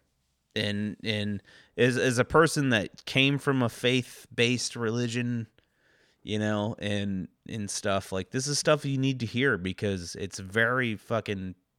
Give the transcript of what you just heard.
and, and as, as a person that came from a faith based religion, you know, and and stuff like this is stuff you need to hear because it's very fucking